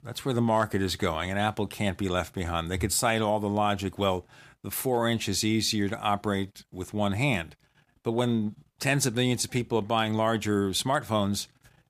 That's where the market is going, and Apple can't be left behind. They could cite all the logic well, the four inch is easier to operate with one hand. But when Tens of millions of people are buying larger smartphones.